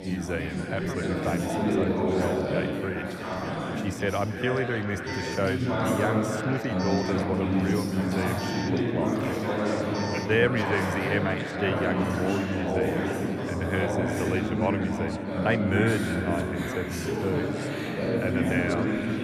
Museum. Absolutely famous. Mm. Looks over the Golden Gate Bridge she said i'm purely doing this to show the, the young snooty daughters what a real museum should look like their museum is the mhd young memorial museum and hers is the legion of honour museum they merge in 1972 do and are now